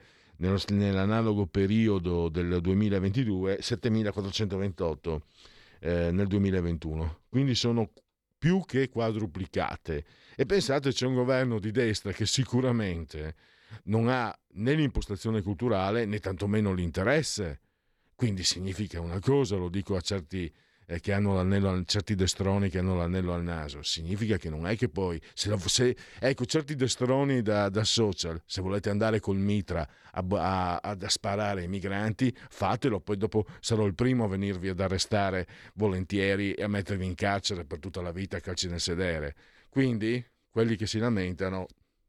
nell'analogo periodo del 2022, 7.428 eh nel 2021. Quindi sono più che quadruplicate. E pensate, c'è un governo di destra che sicuramente non ha né l'impostazione culturale né tantomeno l'interesse quindi significa una cosa lo dico a certi eh, che hanno certi destroni che hanno l'anello al naso significa che non è che poi se la, se, ecco certi destroni da, da social se volete andare col mitra a, a, a sparare i migranti fatelo poi dopo sarò il primo a venirvi ad arrestare volentieri e a mettervi in carcere per tutta la vita a calci nel sedere quindi quelli che si lamentano